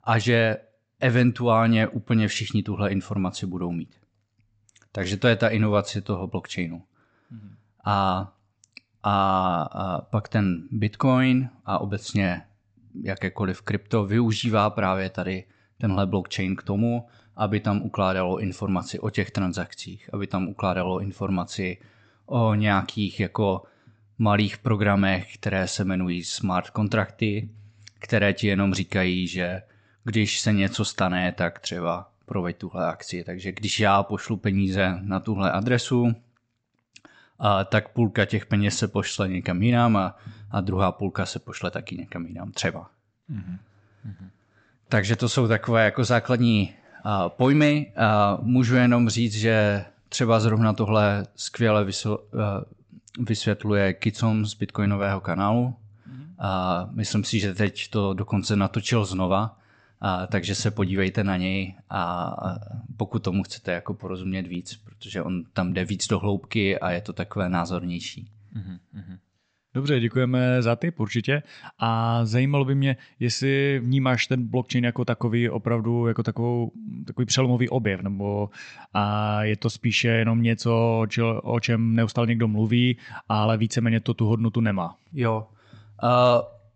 a že eventuálně úplně všichni tuhle informaci budou mít. Takže to je ta inovace toho blockchainu. A a pak ten bitcoin a obecně jakékoliv krypto využívá právě tady tenhle blockchain k tomu, aby tam ukládalo informaci o těch transakcích, aby tam ukládalo informaci o nějakých jako malých programech, které se jmenují smart kontrakty, které ti jenom říkají, že když se něco stane, tak třeba proveď tuhle akci. Takže když já pošlu peníze na tuhle adresu, a tak půlka těch peněz se pošle někam jinam, a, a druhá půlka se pošle taky někam jinam, třeba. Mm-hmm. Takže to jsou takové jako základní uh, pojmy. Uh, můžu jenom říct, že třeba zrovna tohle skvěle vysvětluje Kicom z bitcoinového kanálu. Mm-hmm. Uh, myslím si, že teď to dokonce natočil znova takže se podívejte na něj a pokud tomu chcete jako porozumět víc, protože on tam jde víc do hloubky a je to takové názornější. Dobře, děkujeme za ty určitě a zajímalo by mě, jestli vnímáš ten blockchain jako takový opravdu jako takovou, takový přelomový objev nebo a je to spíše jenom něco, o čem neustále někdo mluví, ale víceméně to tu hodnotu nemá. Jo, uh,